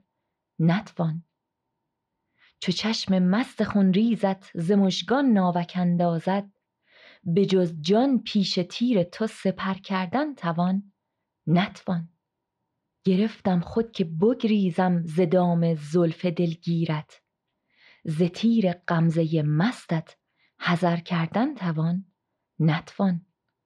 نتوان چو چشم مست خون ریزت زمشگان ناوک اندازد جان پیش تیر تو سپر کردن توان نتوان گرفتم خود که بگریزم زدام زلف دلگیرت ز تیر قمزه مستت هزار کردن توان نتوان